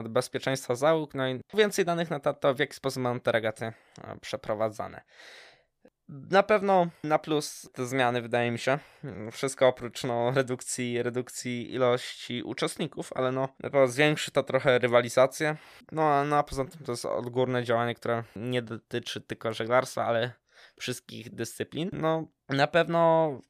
bezpieczeństwa załóg, no i więcej danych na temat to w jaki sposób mam te regaty przeprowadzane. Na pewno na plus te zmiany wydaje mi się Wszystko oprócz no, redukcji, redukcji ilości uczestników Ale no to zwiększy to trochę rywalizację no, no a poza tym to jest odgórne działanie Które nie dotyczy tylko żeglarstwa Ale wszystkich dyscyplin No na pewno